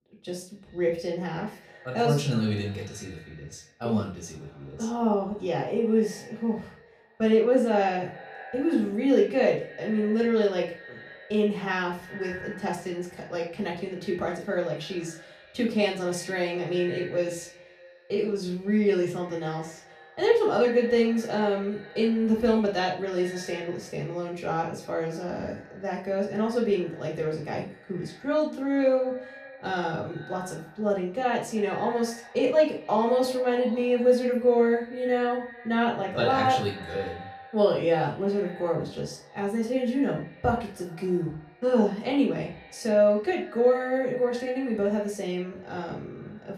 just ripped in half. Unfortunately, was... we didn't get to see the fetus. I mm. wanted to see the fetus. Oh yeah, it was. Oh. But it was a. Uh, it was really good. I mean, literally like in half with intestines like connecting the two parts of her. Like she's two cans on a string. I mean, it was, it was really something else. And there's some other good things um in the film, but that really is a stand standalone shot as far as uh that goes. And also being like there was a guy who was drilled through um lots of blood and guts you know almost it like almost reminded me of wizard of gore you know not like a but lot. actually good well yeah wizard of gore was just as i say and you know buckets of goo Ugh. Anyway, so good gore gore standing. We both have the same um of